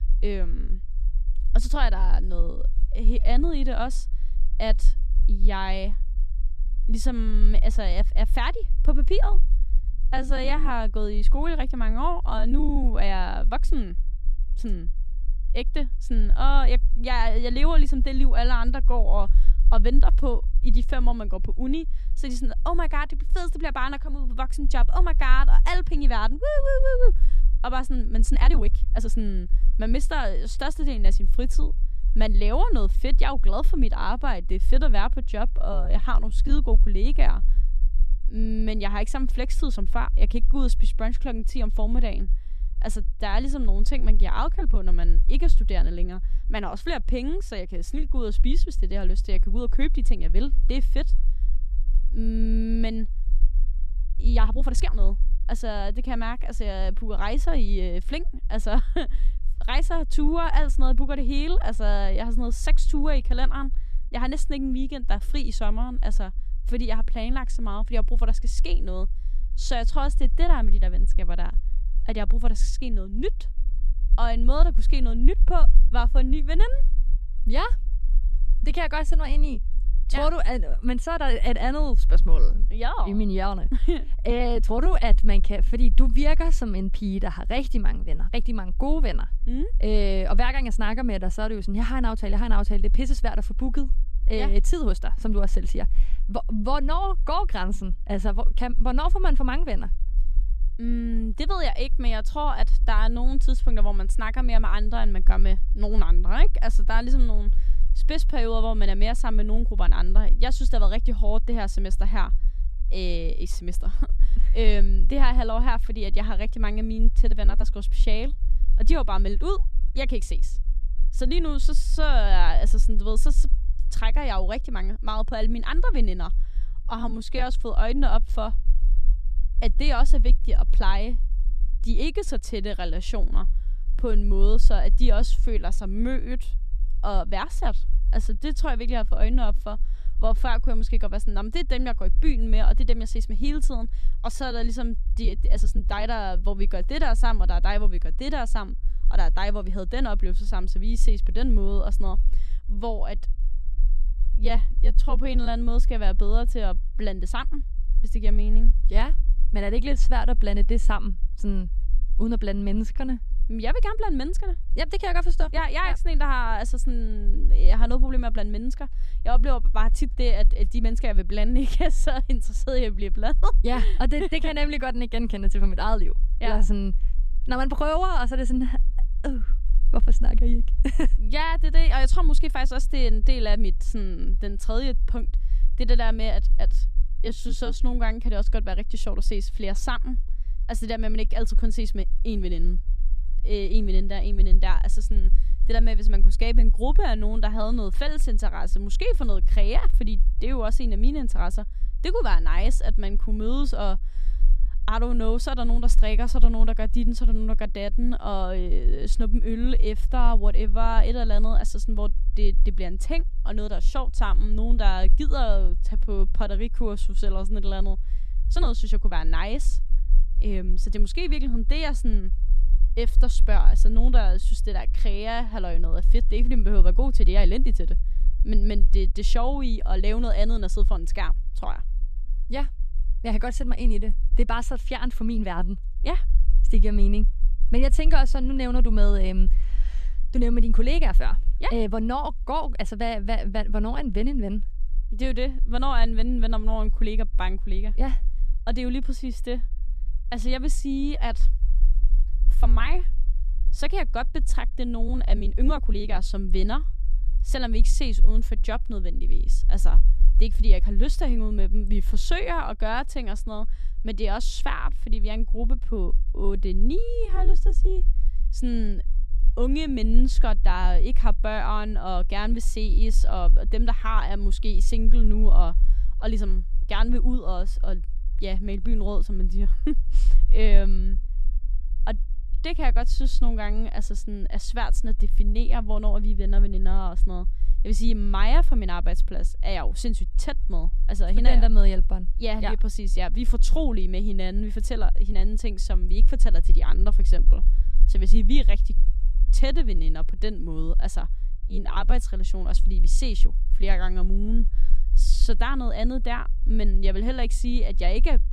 Øhm. Og så tror jeg, der er noget andet i det også, at jeg ligesom altså, er færdig på papiret. Altså, jeg har gået i skole rigtig mange år, og nu er jeg voksen. Sådan, ægte. Sådan, og jeg, jeg, jeg, lever ligesom det liv, alle andre går og, og venter på i de fem år, man går på uni. Så er de sådan, oh my god, det bliver fedt, det bliver bare, når jeg kommer ud på voksenjob. Oh my god, og alle penge i verden. Woo, woo, woo. Og bare sådan, men sådan er det jo ikke. Altså sådan, man mister størstedelen af sin fritid. Man laver noget fedt. Jeg er jo glad for mit arbejde. Det er fedt at være på job, og jeg har nogle skide gode kollegaer. Men jeg har ikke samme flekstid som far. Jeg kan ikke gå ud og spise brunch klokken 10 om formiddagen. Altså, der er ligesom nogle ting, man giver afkald på, når man ikke er studerende længere. Man har også flere penge, så jeg kan snilt gå ud og spise, hvis det er det, jeg har lyst til. Jeg kan gå ud og købe de ting, jeg vil. Det er fedt. Men jeg har brug for, at der sker noget. Altså, det kan jeg mærke. Altså, jeg booker rejser i flink. Øh, fling. Altså, rejser, ture, alt sådan noget. Jeg booker det hele. Altså, jeg har sådan noget seks ture i kalenderen. Jeg har næsten ikke en weekend, der er fri i sommeren. Altså, fordi jeg har planlagt så meget. Fordi jeg har brug for, at der skal ske noget. Så jeg tror også, det er det, der er med de der der at jeg har brug for, at der skal ske noget nyt. Og en måde, der kunne ske noget nyt på, var for få en ny veninde. Ja, det kan jeg godt sætte mig ind i. Tror ja. du, at, men så er der et andet spørgsmål jo. i min hjørne. Æ, tror du, at man kan... Fordi du virker som en pige, der har rigtig mange venner. Rigtig mange gode venner. Mm. Øh, og hver gang, jeg snakker med dig, så er det jo sådan, jeg har en aftale, jeg har en aftale. Det er pissesvært at få booket ja. øh, tid hos dig, som du også selv siger. Hvor, hvornår går grænsen? Altså, hvor, kan, hvornår får man for mange venner? Mm, det ved jeg ikke, men jeg tror, at der er nogle tidspunkter, hvor man snakker mere med andre, end man gør med nogen andre. Ikke? Altså, der er ligesom nogle spidsperioder, hvor man er mere sammen med nogle grupper end andre. Jeg synes, det har været rigtig hårdt det her semester her. Øh, i semester. øh, det har jeg halvår her, fordi at jeg har rigtig mange af mine tætte venner, der skal speciale. Og de har bare meldt ud. Jeg kan ikke ses. Så lige nu, så, så, ja, altså, sådan, du ved, så, så, trækker jeg jo rigtig mange, meget på alle mine andre veninder. Og har måske også fået øjnene op for, at det også er vigtigt at pleje de ikke så tætte relationer på en måde, så at de også føler sig mødt og værdsat. Altså, det tror jeg virkelig, har fået øjnene op for. Hvor før kunne jeg måske godt være sådan, at det er dem, jeg går i byen med, og det er dem, jeg ses med hele tiden. Og så er der ligesom de, altså sådan dig, der, hvor vi gør det der sammen, og der er dig, hvor vi gør det der sammen, og der er dig, hvor vi havde den oplevelse sammen, så vi ses på den måde og sådan noget. Hvor at, ja, jeg tror på en eller anden måde, skal jeg være bedre til at blande sammen, hvis det giver mening. Ja, men er det ikke lidt svært at blande det sammen, sådan, uden at blande menneskerne? Jeg vil gerne blande menneskerne. Ja, det kan jeg godt forstå. Jeg, ja, jeg er ja. ikke sådan en, der har, altså sådan, jeg har noget problem med at blande mennesker. Jeg oplever bare tit det, at de mennesker, jeg vil blande, ikke er så interesseret i at blive blandet. Ja, og det, det kan jeg nemlig godt ikke genkende til for mit eget liv. Ja. Er sådan, når man prøver, og så er det sådan... hvorfor snakker I ikke? ja, det er det. Og jeg tror måske faktisk også, det er en del af mit, sådan, den tredje punkt. Det er det der med, at, at jeg synes også, at nogle gange kan det også godt være rigtig sjovt at ses flere sammen. Altså det der med, at man ikke altid kun ses med en veninde. En øh, én veninde der, én veninde der. Altså sådan, det der med, at hvis man kunne skabe en gruppe af nogen, der havde noget fælles interesse, måske for noget kræer, fordi det er jo også en af mine interesser. Det kunne være nice, at man kunne mødes og... I don't know, så er der nogen, der strikker, så er der nogen, der gør ditten, så er der nogen, der gør datten, og øh, snuppe en øl efter, whatever, et eller andet. Altså sådan, hvor det, det, bliver en ting, og noget, der er sjovt sammen. Nogen, der gider at tage på potterikursus eller sådan et eller andet. Sådan noget, synes jeg, kunne være nice. Øhm, så det er måske i virkeligheden det, jeg sådan efterspørger. Altså, nogen, der synes, det der kræver har noget af fedt. Det er ikke, fordi man behøver at være god til det. Jeg er elendig til det. Men, men det, det er sjove i at lave noget andet, end at sidde foran en skærm, tror jeg. Ja, jeg kan godt sætte mig ind i det. Det er bare så fjernt for min verden. Ja, hvis det giver mening. Men jeg tænker også, at nu nævner du med, øhm du nævnte med dine kollegaer før. Ja. Æ, hvornår, går, altså, hvad, hvad, hvornår er en ven en ven? Det er jo det. Hvornår er en ven en ven, og er en kollega er bare en kollega? Ja. Og det er jo lige præcis det. Altså, jeg vil sige, at for mig, så kan jeg godt betragte nogle af mine yngre kollegaer som venner, selvom vi ikke ses uden for job nødvendigvis. Altså, det er ikke, fordi jeg ikke har lyst til at hænge ud med dem. Vi forsøger at gøre ting og sådan noget, men det er også svært, fordi vi er en gruppe på 8-9, har jeg lyst til at sige. Sådan, unge mennesker, der ikke har børn og gerne vil ses, og, dem, der har, er måske single nu og, og ligesom gerne vil ud også, og ja, male byen rød, som man siger. øhm, og det kan jeg godt synes nogle gange altså sådan, er svært sådan, at definere, hvornår vi vender venner og, veninder og sådan noget. Jeg vil sige, Maja fra min arbejdsplads er jeg jo sindssygt tæt med. Altså, Så hende er der jeg... med hjælperen. Ja, det ja. er præcis. Ja. Vi er fortrolige med hinanden. Vi fortæller hinanden ting, som vi ikke fortæller til de andre, for eksempel. Så jeg vil sige, vi er rigtig tætte veninder på den måde, altså i en arbejdsrelation, også fordi vi ses jo flere gange om ugen. Så der er noget andet der, men jeg vil heller ikke sige, at jeg ikke er